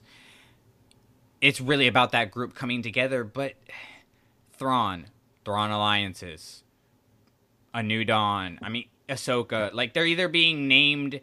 it's really about that group coming together, but Thrawn, Thrawn Alliances. A New Dawn, I mean, Ahsoka, like they're either being named